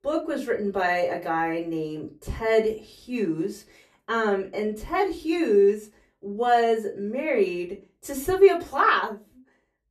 book was written by a guy named Ted Hughes. Um, and Ted Hughes was married to Sylvia Plath.